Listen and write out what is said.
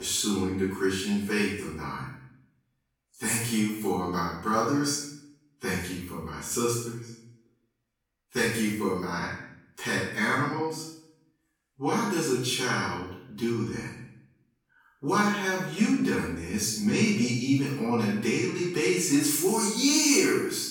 the Christian faith or not. Thank you for my brothers. Thank you for my sisters. Thank you for my pet animals. Why does a child do that? Why have you done this maybe even on a daily basis for years?